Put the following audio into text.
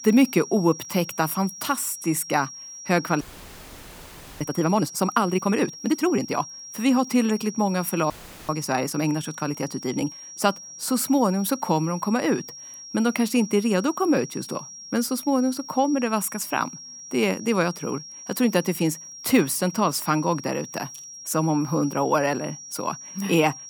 oupptäckta, fantastiska högkvalitativa manus som aldrig kommer ut. Men det tror inte jag. För vi har tillräckligt många förlag i Sverige som ägnar sig åt kvalitetsutgivning. Så, att så småningom så kommer de komma ut. Men de kanske inte är redo att komma ut just då. Men så småningom så kommer det vaskas fram. Det, det är vad jag tror. Jag tror inte att det finns tusentals van där ute. som om hundra år eller så Nej. är